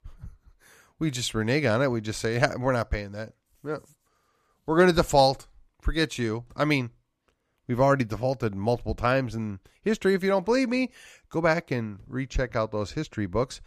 we just renege on it. We just say, yeah, we're not paying that. We're going to default. Forget you. I mean... We've already defaulted multiple times in history. If you don't believe me, go back and recheck out those history books,